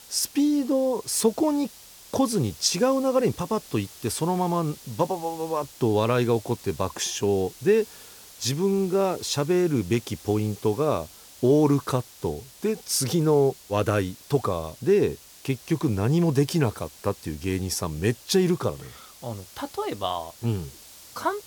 スピードそこに来ずに違う流れにパパッといってそのままバ,バババババッと笑いが起こって爆笑で自分がしゃべるべきポイントがオールカットで次の話題とかで結局何もできなかったっていう芸人さんめっちゃいるからね。あの例えば、うん、完